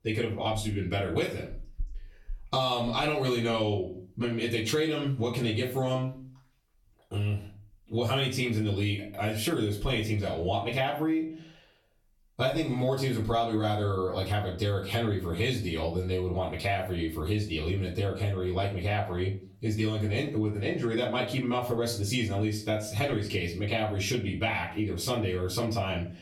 they could have obviously been better with him. Um, I don't really know if they trade him, what can they get from? him? Uh, well, how many teams in the league? I'm sure there's plenty of teams that want McCaffrey. But I think more teams would probably rather like have a Derrick Henry for his deal than they would want McCaffrey for his deal, even if Derrick Henry like McCaffrey is dealing with an injury that might keep him out for the rest of the season. At least that's Henry's case. McCaffrey should be back either Sunday or sometime